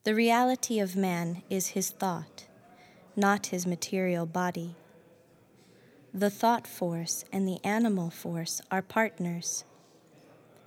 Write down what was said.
The reality of man is his thought, not his material body. The thought force and the animal force are partners.